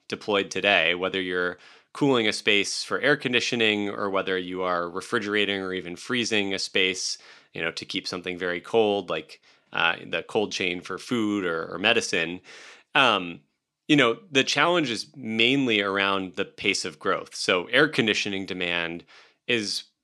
deployed today, whether you're cooling a space for air conditioning or whether you are refrigerating or even freezing a space, you know, to keep something very cold, like uh, the cold chain for food or, or medicine, um, you know, the challenge is mainly around the pace of growth. So, air conditioning demand is.